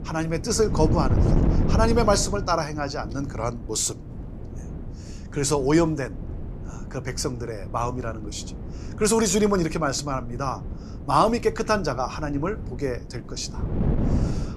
하나님의 뜻을 거부하는 것 하나님의 말씀을 따라 행하지 않는 그러한 모습 그래서 오염된 그 백성들의 마음이라는 것이죠 그래서 우리 주님은 이렇게 말씀합니다 마음이 깨끗한 자가 하나님을 보게 될 것이다